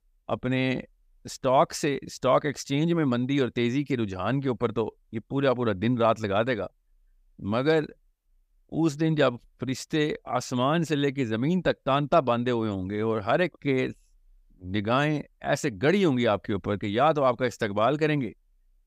اپنے اسٹاک سے stock exchange میں مندی اور تیزی کے رجحان کے اوپر تو یہ پورا پورا دن رات لگا دے گا مگر اس دن جب فرشتے آسمان سے لے کے زمین تک تانتا باندھے ہوئے ہوں گے اور ہر ایک کے نگاہیں ایسے گڑی ہوں گی آپ کے اوپر کہ یا تو آپ کا استقبال کریں گے